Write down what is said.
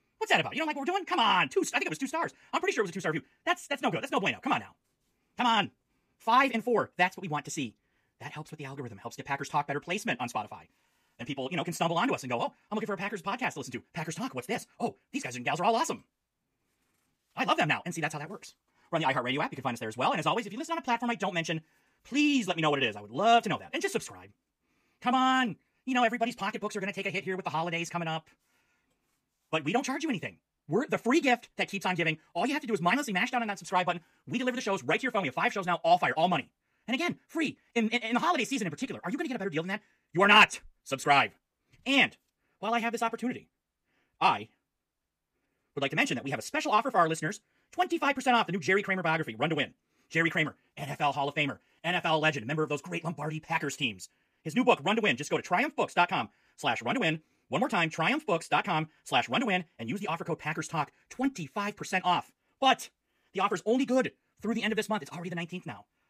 What's that about? You don't like what we're doing? Come on. Two st- I think it was two stars. I'm pretty sure it was a two-star view. That's that's no good. That's no bueno. Come on now. Come on. Five and four. That's what we want to see. That helps with the algorithm, helps get Packers Talk better placement on Spotify. Then people, you know, can stumble onto us and go, Oh, I'm looking for a Packers podcast to listen to. Packers Talk, what's this? Oh. These guys and gals are all awesome. I love them now. And see, that's how that works. We're on the iHeartRadio app. You can find us there as well. And as always, if you listen on a platform I don't mention, please let me know what it is. I would love to know that. And just subscribe. Come on. You know, everybody's pocketbooks are going to take a hit here with the holidays coming up. But we don't charge you anything. We're the free gift that keeps on giving. All you have to do is mindlessly mash down on that subscribe button. We deliver the shows right to your phone. We have five shows now, all fire, all money. And again, free. In, in, in the holiday season in particular, are you going to get a better deal than that? You are not. Subscribe. And while I have this opportunity, I would like to mention that we have a special offer for our listeners. 25% off the new jerry kramer biography, run to win! jerry kramer, nfl hall of famer, nfl legend, member of those great lombardi packers teams. his new book, run to win, just go to triumphbooks.com slash run to win. one more time, triumphbooks.com slash run to win, and use the offer code packerstalk, 25% off. but the offer's only good through the end of this month it's already the 19th now